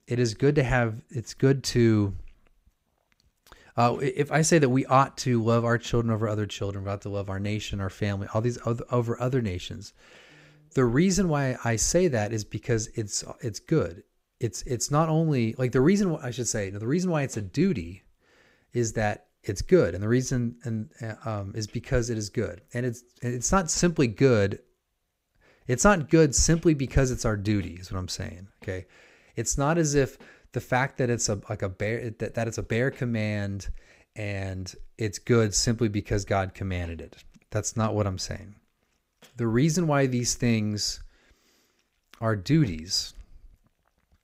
it is good to have, it's good to. Uh, if I say that we ought to love our children over other children, we ought to love our nation, our family, all these other, over other nations. The reason why I say that is because it's it's good. It's it's not only like the reason why, I should say the reason why it's a duty, is that it's good and the reason and um, is because it is good and it's it's not simply good it's not good simply because it's our duty is what i'm saying okay it's not as if the fact that it's a like a bear, that, that it's a bare command and it's good simply because god commanded it that's not what i'm saying the reason why these things are duties